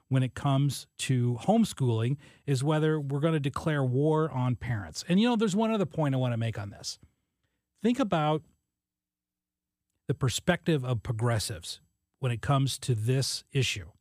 when it comes to homeschooling is whether we're going to declare war on parents and you know there's one other point i want to make on this think about the perspective of progressives when it comes to this issue